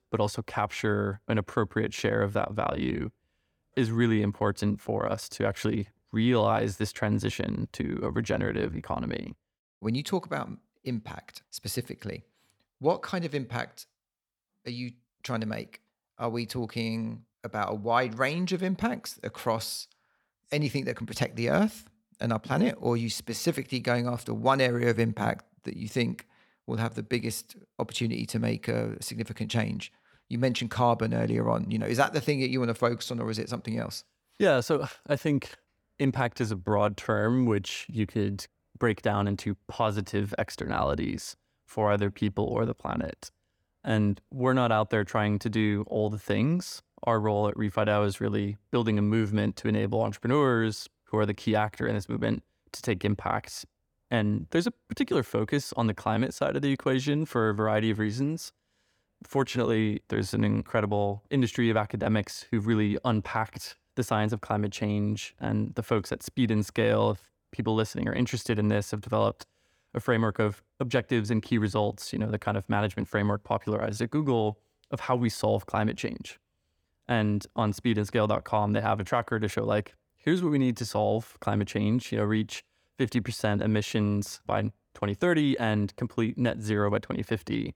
but also capture an appropriate share of that value is really important for us to actually realize this transition to a regenerative economy. When you talk about impact specifically, what kind of impact are you trying to make? Are we talking about a wide range of impacts across anything that can protect the earth and our planet? Or are you specifically going after one area of impact that you think? Will have the biggest opportunity to make a significant change. You mentioned carbon earlier on. You know, is that the thing that you want to focus on, or is it something else? Yeah. So I think impact is a broad term, which you could break down into positive externalities for other people or the planet. And we're not out there trying to do all the things. Our role at Refidao is really building a movement to enable entrepreneurs who are the key actor in this movement to take impact. And there's a particular focus on the climate side of the equation for a variety of reasons. Fortunately, there's an incredible industry of academics who've really unpacked the science of climate change. And the folks at speed and scale, if people listening are interested in this, have developed a framework of objectives and key results, you know, the kind of management framework popularized at Google of how we solve climate change. And on speedandscale.com, they have a tracker to show, like, here's what we need to solve climate change, you know, reach. 50% emissions by 2030 and complete net zero by 2050.